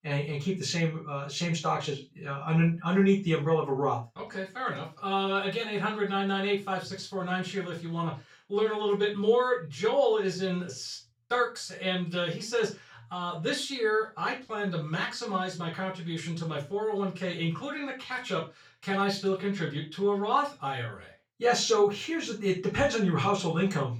and, and keep the same uh, same stocks as uh, under, underneath the umbrella of a Roth. Okay, fair enough. Uh, again, 800 998 5649, Sheila, if you want to learn a little bit more. Joel is in and uh, he says uh, this year i plan to maximize my contribution to my 401k including the catch-up can i still contribute to a roth ira yes yeah, so here's the, it depends on your household income